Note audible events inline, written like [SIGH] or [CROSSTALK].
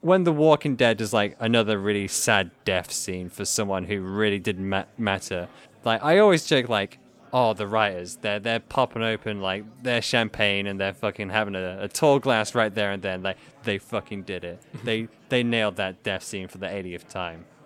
when the walking dead is like another really sad death scene for someone who really didn't ma- matter. Like I always joke like Oh, the writers—they're—they're they're popping open like their champagne, and they're fucking having a, a tall glass right there. And then, like, they, they fucking did it. They—they [LAUGHS] they nailed that death scene for the 80th time.